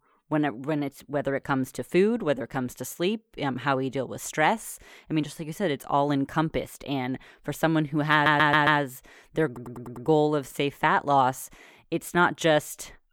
when it, when it's whether it comes to food, whether it comes to sleep, um, how we deal with stress—I mean, just like you said, it's all encompassed. And for someone who has their goal of, say, fat loss, it's not just